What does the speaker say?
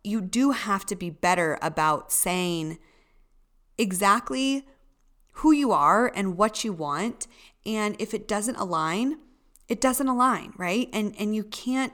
you do have to be better about saying exactly who you are and what you want. And if it doesn't align, it doesn't align, right? And and you